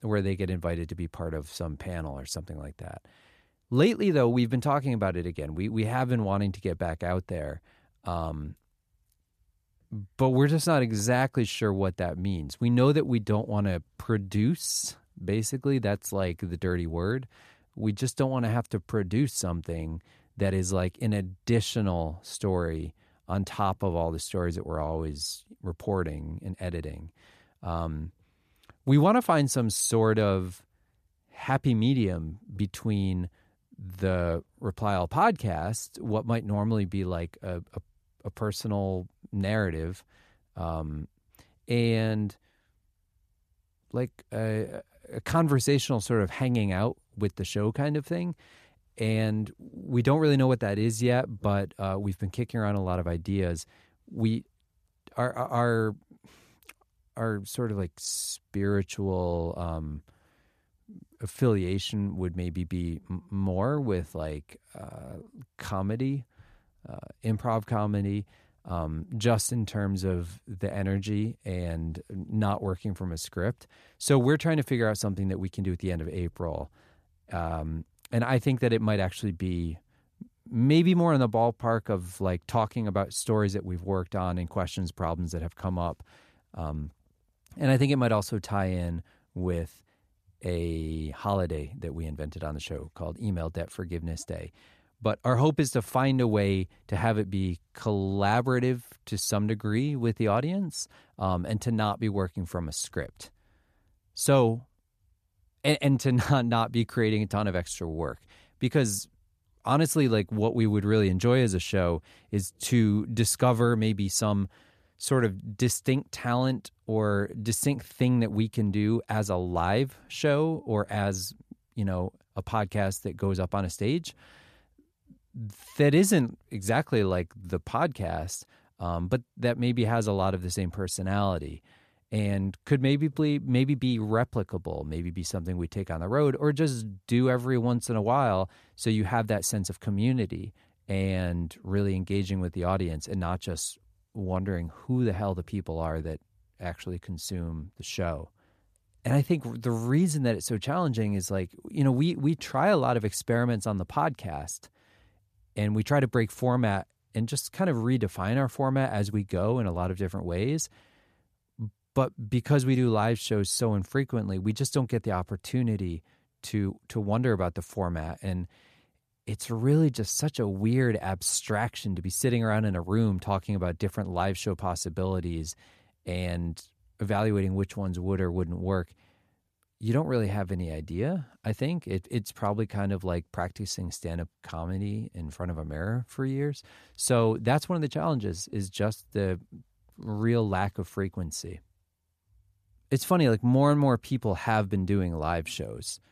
where they get invited to be part of some panel or something like that Lately, though, we've been talking about it again. We we have been wanting to get back out there, um, but we're just not exactly sure what that means. We know that we don't want to produce. Basically, that's like the dirty word. We just don't want to have to produce something that is like an additional story on top of all the stories that we're always reporting and editing. Um, we want to find some sort of happy medium between. The Reply All podcast, what might normally be like a a, a personal narrative, um, and like a, a conversational sort of hanging out with the show kind of thing, and we don't really know what that is yet, but uh, we've been kicking around a lot of ideas. We are are are sort of like spiritual. Um, Affiliation would maybe be more with like uh, comedy, uh, improv comedy, um, just in terms of the energy and not working from a script. So we're trying to figure out something that we can do at the end of April, um, and I think that it might actually be maybe more in the ballpark of like talking about stories that we've worked on and questions problems that have come up, um, and I think it might also tie in with. A holiday that we invented on the show called Email Debt Forgiveness Day. But our hope is to find a way to have it be collaborative to some degree with the audience um, and to not be working from a script. So, and, and to not, not be creating a ton of extra work. Because honestly, like what we would really enjoy as a show is to discover maybe some sort of distinct talent or distinct thing that we can do as a live show or as you know a podcast that goes up on a stage that isn't exactly like the podcast um, but that maybe has a lot of the same personality and could maybe be maybe be replicable maybe be something we take on the road or just do every once in a while so you have that sense of community and really engaging with the audience and not just wondering who the hell the people are that actually consume the show. And I think the reason that it's so challenging is like, you know, we we try a lot of experiments on the podcast and we try to break format and just kind of redefine our format as we go in a lot of different ways. But because we do live shows so infrequently, we just don't get the opportunity to to wonder about the format and it's really just such a weird abstraction to be sitting around in a room talking about different live show possibilities and evaluating which ones would or wouldn't work you don't really have any idea i think it, it's probably kind of like practicing stand-up comedy in front of a mirror for years so that's one of the challenges is just the real lack of frequency it's funny like more and more people have been doing live shows